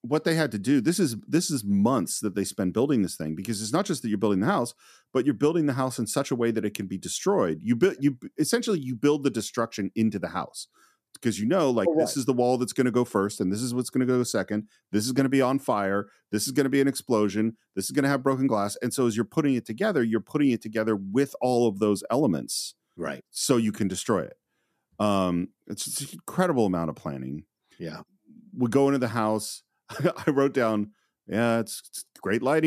what they had to do. This is this is months that they spend building this thing because it's not just that you're building the house, but you're building the house in such a way that it can be destroyed. You build you essentially you build the destruction into the house. Cause you know, like oh, right. this is the wall that's gonna go first, and this is what's gonna go second. This is gonna be on fire, this is gonna be an explosion, this is gonna have broken glass. And so as you're putting it together, you're putting it together with all of those elements right so you can destroy it um it's an incredible amount of planning yeah we we'll go into the house i wrote down yeah it's, it's great